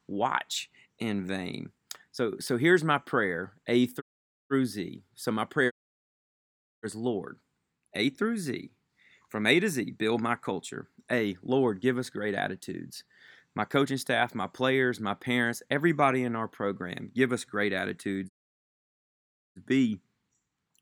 watch in vain. So, so, here's my prayer A through Z. So, my prayer is, Lord, A through Z, from A to Z, build my culture. A, Lord, give us great attitudes. My coaching staff, my players, my parents, everybody in our program, give us great attitudes. B,